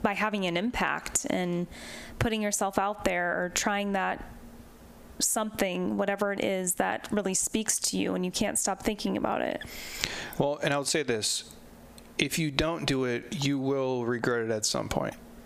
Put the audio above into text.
by having an impact and putting yourself out there or trying that something, whatever it is, that really speaks to you and you can't stop thinking about it. well, and i would say this, if you don't do it, you will regret it at some point.